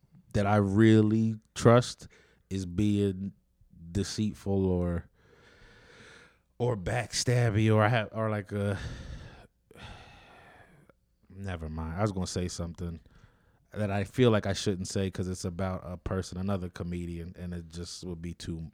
that I really trust is being deceitful or or backstabby or I have, or like uh never mind. I was gonna say something. That I feel like I shouldn't say because it's about a person, another comedian, and it just would be too